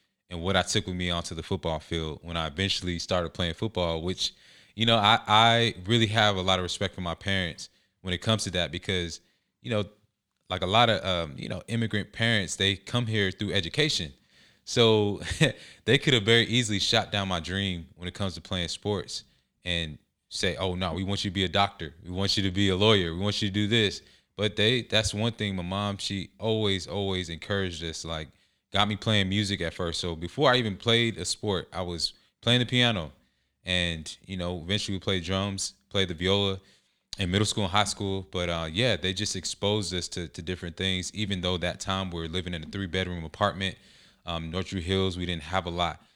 And what I took with me onto the football field when I eventually started playing football, which. You know, I, I really have a lot of respect for my parents when it comes to that because, you know, like a lot of, um, you know, immigrant parents, they come here through education. So they could have very easily shot down my dream when it comes to playing sports and say, oh, no, we want you to be a doctor. We want you to be a lawyer. We want you to do this. But they, that's one thing my mom, she always, always encouraged us, like got me playing music at first. So before I even played a sport, I was playing the piano. And you know, eventually we played drums, played the viola in middle school and high school. But uh, yeah, they just exposed us to, to different things. Even though that time we were living in a three-bedroom apartment, um, Northru Hills, we didn't have a lot.